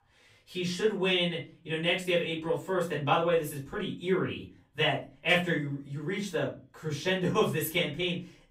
He should win. You know, next day of April first. And by the way, this is pretty eerie that after you you reach the crescendo of this campaign,